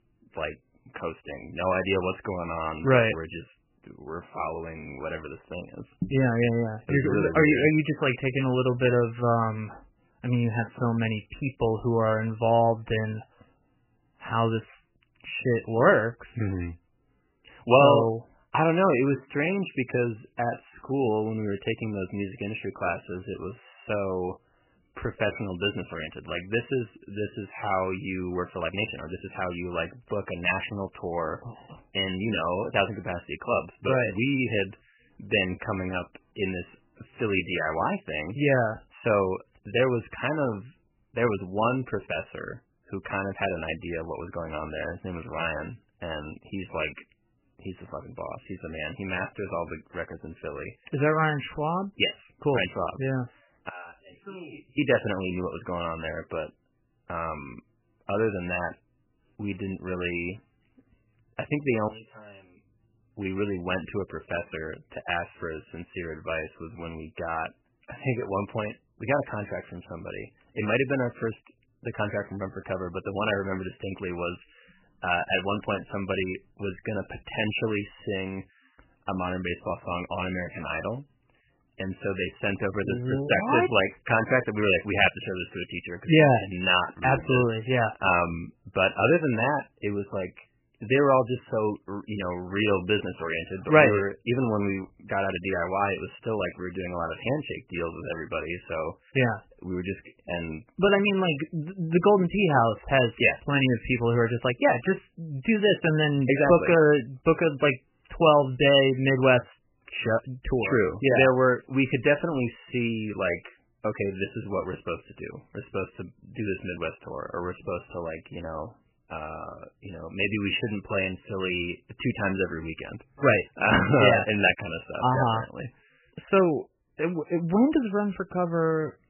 like coasting no idea what's going on right but we're just we're following whatever this thing is yeah yeah yeah it You're, was really are weird. you are you just like taking a little bit of um i mean you have so many people who are involved in how this shit works. Mm-hmm. Well, so. I don't know. It was strange because at school when we were taking those music industry classes, it was so professional business oriented. Like this is this is how you work for Live Nation or this is how you like book a national tour oh. in, you know, a thousand capacity clubs. But right. we had been coming up in this Philly DIY thing. Yeah. So there was kind of there was one professor who kind of had an idea of what was going on there his name was ryan and he's like he's the fucking boss he's the man he masters all the records in philly is that ryan schwab yes cool ryan schwab yeah uh, he, he definitely knew what was going on there but um, other than that we didn't really i think the only time we really went to a professor to ask for his sincere advice was when we got i think at one point we got a contract from somebody it might have been our first the Contract from run for cover, but the one I remember distinctly was uh, at one point somebody was gonna potentially sing a modern baseball song on American Idol, and so they sent over this prospective like contract that we were like, We have to show this to a teacher because yeah. we yeah, absolutely, this. yeah. Um, but other than that, it was like they were all just so you know, real business oriented, but right. we were even when we got out of DIY, it was still like we were doing a lot of handshake deals with everybody, so yeah we were just and but i mean like the golden tea house has yeah. plenty of people who are just like yeah just do this and then exactly book a book a like 12 day midwest ch- tour true yeah there were we could definitely see like okay this is what we're supposed to do we're supposed to do this midwest tour or we're supposed to like you know uh you know maybe we shouldn't play in philly two times every weekend right uh, yeah and that kind of stuff uh-huh. definitely so it, it, when does run for cover